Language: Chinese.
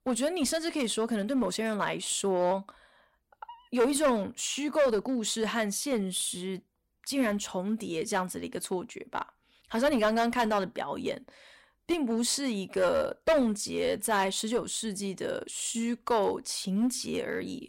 我觉得你甚至可以说，可能对某些人来说，有一种虚构的故事和现实。竟然重叠这样子的一个错觉吧，好像你刚刚看到的表演，并不是一个冻结在十九世纪的虚构情节而已